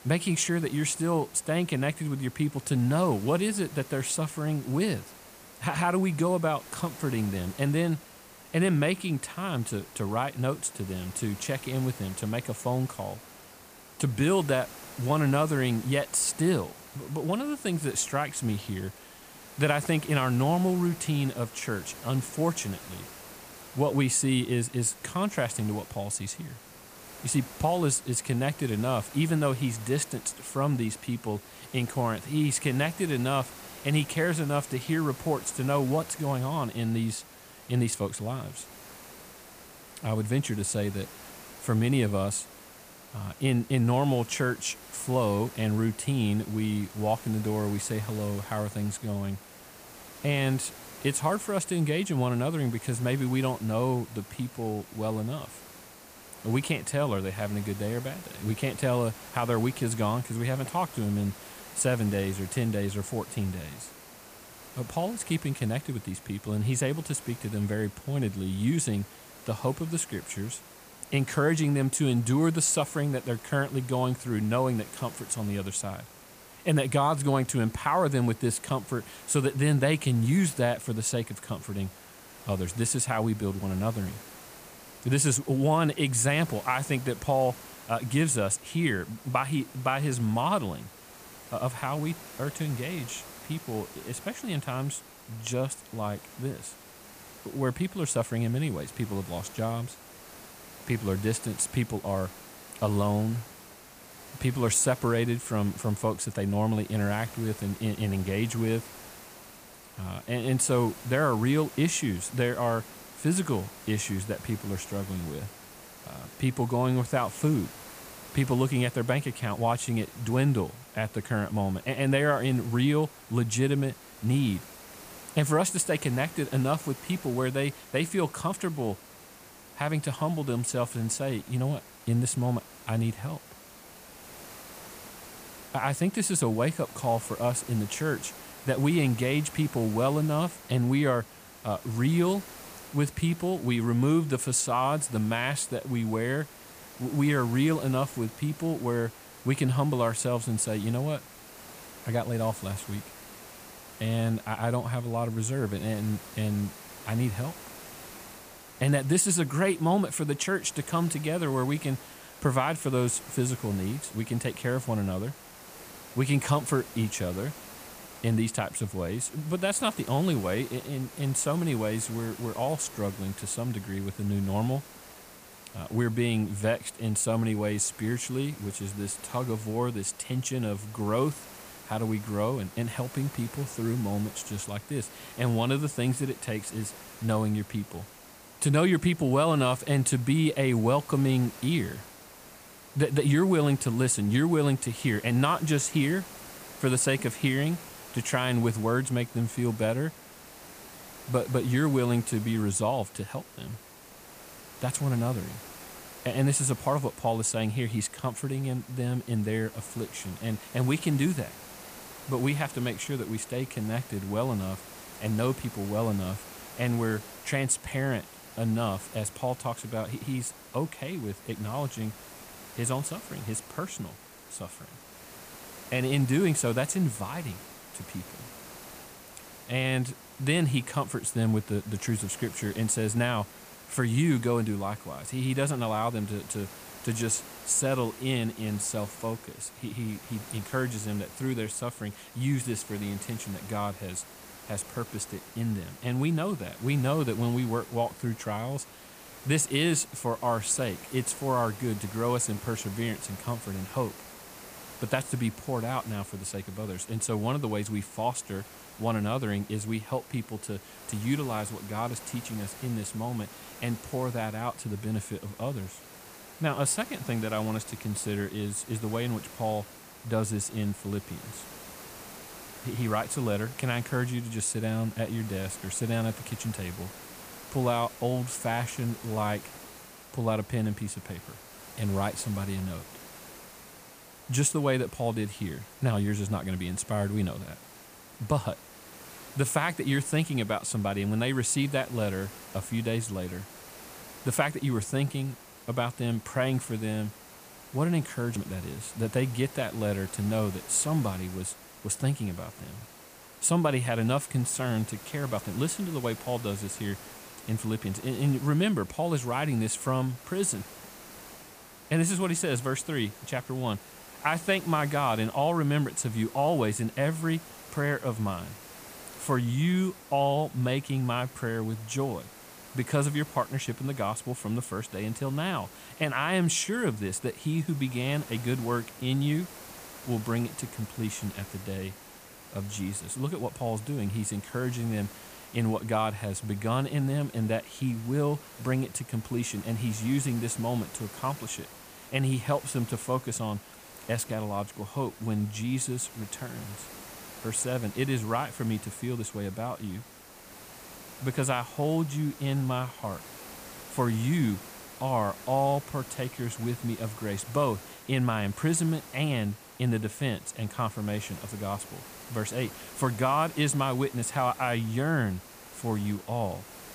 making sure that you're still staying connected with your people to know what is it that they're suffering with how do we go about comforting them and then and then making time to to write notes to them to check in with them to make a phone call to build that one anothering yet still but one of the things that strikes me here that i think in our normal routine of church unfortunately what we see is is contrasting to what paul sees here you see, Paul is, is connected enough, even though he's distanced from these people in Corinth. He's connected enough and he cares enough to hear reports to know what's going on in these, in these folks' lives. I would venture to say that for many of us, uh, in, in normal church flow and routine, we walk in the door, we say hello, how are things going? And it's hard for us to engage in one another because maybe we don't know the people well enough we can't tell are they having a good day or a bad day we can't tell uh, how their week has gone because we haven't talked to them in seven days or ten days or fourteen days but paul is keeping connected with these people and he's able to speak to them very pointedly using the hope of the scriptures encouraging them to endure the suffering that they're currently going through knowing that comfort's on the other side and that god's going to empower them with this comfort so that then they can use that for the sake of comforting others this is how we build one another in this is one example I think that Paul uh, gives us here by he, by his modeling of how we are to engage people, especially in times just like this where people are suffering in many ways people have lost jobs, people are distanced, people are alone people are separated from from folks that they normally interact with and, and, and engage with uh, and, and so there are real issues there are. Physical issues that people are struggling with, uh, people going without food, people looking at their bank account, watching it dwindle at the current moment, and, and they are in real, legitimate need. And for us to stay connected enough with people where they, they feel comfortable having to humble themselves and say, you know what, in this moment, I need help. I think this is a wake up call for us in the church that we engage people well enough and we are uh, real. With people, we remove the facades, the masks that we wear. We are real enough with people where we can humble ourselves and say, you know what? I got laid off last week and I don't have a lot of reserve and, and, and I need help. And that this is a great moment for the church to come together where we can provide for those physical needs, we can take care of one another, we can comfort each other. In these types of ways. But that's not the only way. In, in so many ways, we're, we're all struggling to some degree with the new normal. Uh, we're being vexed in so many ways spiritually, which is this tug of war, this tension of growth. How do we grow? And, and helping people through moments just like this. And one of the things that it takes is knowing your people. To know your people well enough and to be a welcoming ear that, that you're willing to listen, you're willing to hear, and not just hear for the sake of hearing. To try and with words make them feel better, but but you're willing to be resolved to help them. That's one anothering, and, and this is a part of what Paul is saying here. He's comforting in them in their affliction, and and we can do that, but we have to make sure that we stay connected well enough and know people well enough, and we're transparent enough. As Paul talks about, he, he's okay with acknowledging his own suffering, his personal suffering, and in doing so, that's inviting to people and then he comforts them with the, the truth of scripture and says now for you go and do likewise he, he doesn't allow them to, to to just settle in in self-focus he, he, he encourages them that through their suffering use this for the intention that god has has purposed it in them and we know that we know that when we work, walk through trials this is for our sake it's for our good to grow us in perseverance and comfort and hope but that's to be poured out now for the sake of others. And so, one of the ways we foster one anothering is we help people to, to utilize what God is teaching us in this moment and pour that out to the benefit of others. Now, a second thing that I want us to consider is, is the way in which Paul does this in Philippians. He, he writes a letter. Can I encourage you to just sit down at your desk or sit down at the kitchen table, pull out old fashioned, like, pull out a pen and piece of paper, and write somebody a note? just the way that Paul did here now yours is not going to be inspired we know that but the fact that you're thinking about somebody and when they received that letter a few days later the fact that you were thinking about them praying for them what an encouragement that is that they get that letter to know that somebody was was thinking about them somebody had enough concern to care about them listen to the way Paul does this here in philippians and, and remember Paul is writing this from prison and this is what he says verse 3 chapter 1 I thank my God in all remembrance of you always in every prayer of mine for you all making my prayer with joy because of your partnership in the gospel from the first day until now. And I am sure of this that he who began a good work in you will bring it to completion at the day of Jesus. Look at what Paul's doing. He's encouraging them in what God has begun in them and that he will bring it to completion. And he's using this moment to accomplish it. And he helps them to focus on. Eschatological hope when Jesus returns. Verse 7 It is right for me to feel this way about you because I hold you in my heart, for you are all partakers with me of grace, both in my imprisonment and in the defense and confirmation of the gospel. Verse 8 For God is my witness how I yearn for you all.